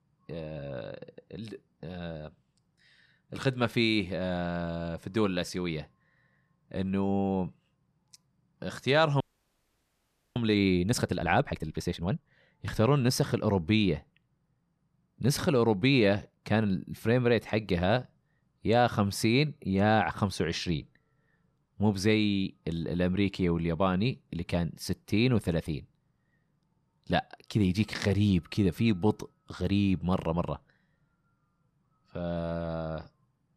الخدمه فيه في في الدول الاسيويه انه اختيارهم لنسخه الالعاب حقت البلاي ستيشن 1 يختارون النسخ الاوروبيه النسخ الاوروبيه كان الفريم ريت حقها يا 50 يا 25 مو زي الامريكي والياباني اللي كان 60 و30 لا كذا يجيك غريب كذا في بطء غريب مرة مرة. ف...